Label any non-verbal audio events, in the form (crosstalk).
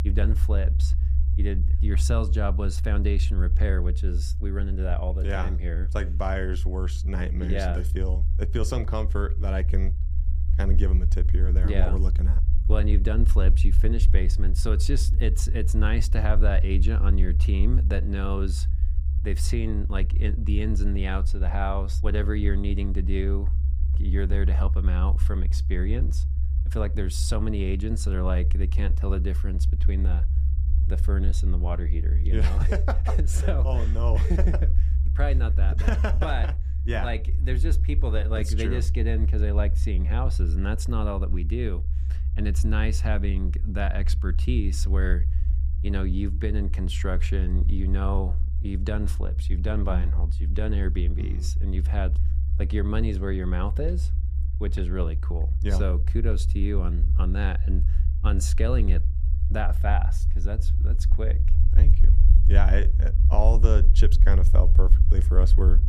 You've done flips. You did, your sales job was foundation repair, which is we run into that all the yeah. time here. It's like buyers' worst nightmares. Yeah. They feel they feel some comfort that I can kind of give them a tip here or there yeah. what we're looking at. Well, and you've done flips, you finished basements. So it's just it's it's nice to have that agent on your team that knows they've seen like in, the ins and the outs of the house, whatever you're needing to do, you're there to help them out from experience. I feel like there's so many agents that are like they can't tell the difference between the the furnace and the water heater you know yeah. (laughs) (laughs) so oh no (laughs) (laughs) probably not that bad, but yeah like there's just people that like they just get in cuz they like seeing houses and that's not all that we do and it's nice having that expertise where you know you've been in construction you know you've done flips you've done mm-hmm. buy and holds you've done airbnbs mm-hmm. and you've had like your money's where your mouth is which is really cool yeah. so kudos to you on on that and on scaling it that fast. Cause that's, that's quick. Thank you. Yeah. It, it, all the chips kind of fell perfectly for us. We're